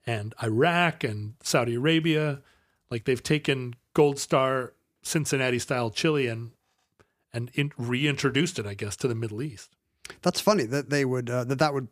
and Iraq and Saudi Arabia. Like they've taken Gold Star Cincinnati style chili and and in- reintroduced it, I guess, to the Middle East. That's funny that they would uh, that that would